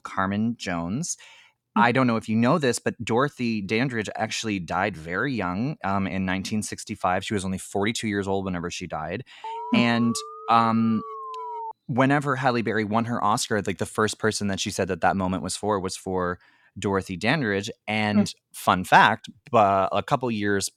Carmen Jones. I don't know if you know this, but Dorothy Dandridge actually died very young um, in 1965. She was only 42 years old whenever she died. Mm-hmm. And um, whenever Halle Berry won her Oscar, like the first person that she said that that moment was for was for. Dorothy Dandridge. And fun fact uh, a couple years